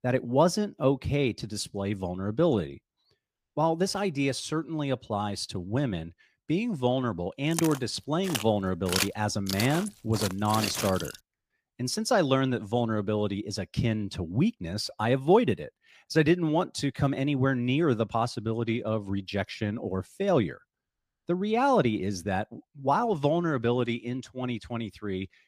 that it wasn't okay to display vulnerability while this idea certainly applies to women being vulnerable and or displaying vulnerability as a man was a non-starter and since I learned that vulnerability is akin to weakness, I avoided it as I didn't want to come anywhere near the possibility of rejection or failure. The reality is that while vulnerability in 2023